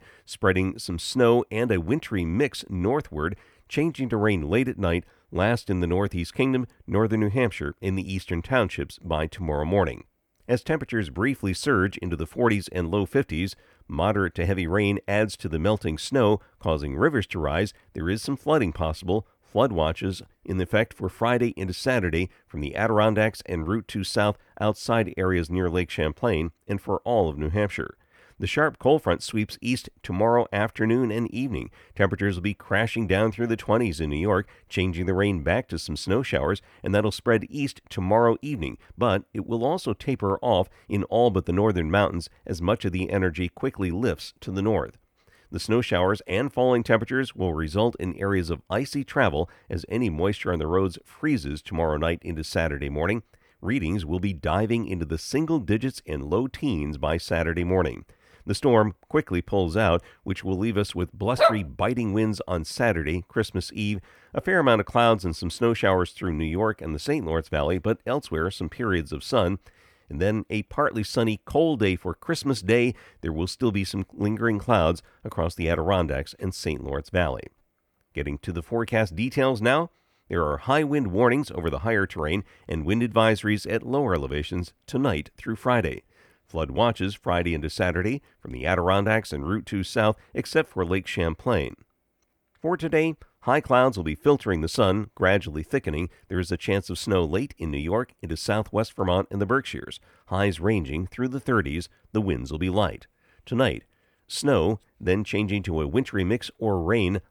spreading some snow and a wintry mix northward, changing to rain late at night, last in the northeast kingdom, northern new hampshire, in the eastern townships by tomorrow morning. As temperatures briefly surge into the 40s and low 50s, moderate to heavy rain adds to the melting snow, causing rivers to rise, there is some flooding possible flood watches in effect for Friday into Saturday from the Adirondacks and Route 2 South outside areas near Lake Champlain and for all of New Hampshire. The sharp cold front sweeps east tomorrow afternoon and evening. Temperatures will be crashing down through the 20s in New York, changing the rain back to some snow showers, and that'll spread east tomorrow evening, but it will also taper off in all but the northern mountains as much of the energy quickly lifts to the north. The snow showers and falling temperatures will result in areas of icy travel as any moisture on the roads freezes tomorrow night into Saturday morning. Readings will be diving into the single digits and low teens by Saturday morning. The storm quickly pulls out, which will leave us with blustery, biting winds on Saturday, Christmas Eve, a fair amount of clouds and some snow showers through New York and the St. Lawrence Valley, but elsewhere, some periods of sun and then a partly sunny cold day for christmas day there will still be some lingering clouds across the adirondacks and st lawrence valley getting to the forecast details now there are high wind warnings over the higher terrain and wind advisories at lower elevations tonight through friday flood watches friday into saturday from the adirondacks and route 2 south except for lake champlain for today High clouds will be filtering the sun, gradually thickening. There is a chance of snow late in New York, into southwest Vermont, and the Berkshires. Highs ranging through the 30s. The winds will be light. Tonight, snow, then changing to a wintry mix or rain,